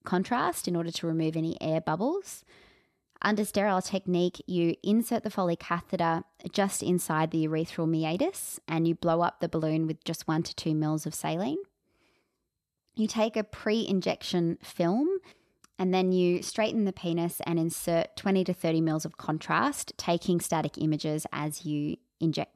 contrast in order to remove any air bubbles. Under sterile technique, you insert the Foley catheter just inside the urethral meatus and you blow up the balloon with just one to two mils of saline. You take a pre injection film and then you straighten the penis and insert 20 to 30 mils of contrast, taking static images as you